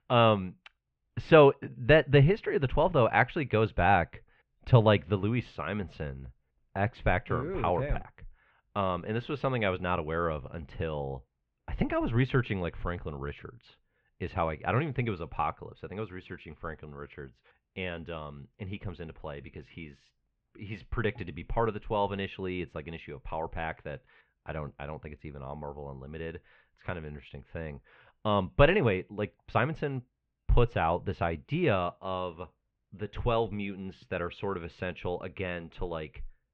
Um, so that the history of the Twelve though actually goes back to like the Louis Simonson X Factor Power damn. Pack. Um, and this was something I was not aware of until. I think I was researching like Franklin Richards is how I I don't even think it was Apocalypse. I think I was researching Franklin Richards and um and he comes into play because he's he's predicted to be part of the twelve initially. It's like an issue of power pack that I don't I don't think it's even on Marvel Unlimited. It's kind of an interesting thing. Um but anyway, like Simonson puts out this idea of the twelve mutants that are sort of essential again to like